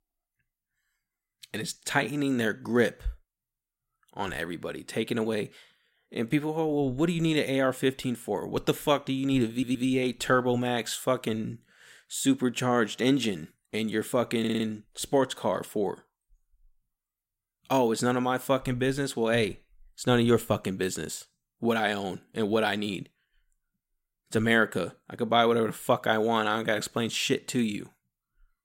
And it's tightening their grip. On everybody. Taking away. And people go oh, well what do you need an AR-15 for? What the fuck do you need a V8 Turbo Max. Fucking supercharged engine. In your fucking sports car for? Oh it's none of my fucking business? Well hey. It's none of your fucking business. What I own and what I need. It's America. I could buy whatever the fuck I want. I don't gotta explain shit to you.